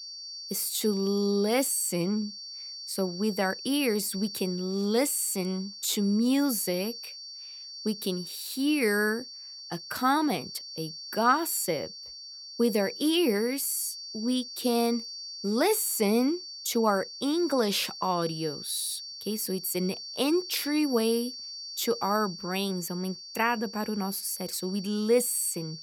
is to listen. So with our ears we can listen to music, we can hear a comment, a gossip. With our ears we can listen to our English audios. Okay, so it's an entryway. To our brains, a entrada para o nosso cerebro. We listen,